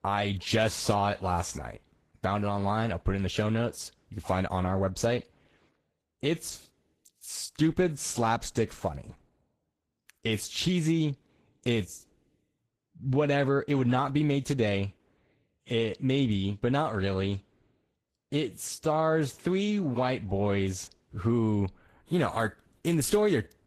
i just saw it last night found it online i'll put it in the show notes you can find it on our website it's stupid slapstick funny it's cheesy. It's whatever. It would not be made today. It maybe, but not really. It stars three white boys who, you know, are in the story. They're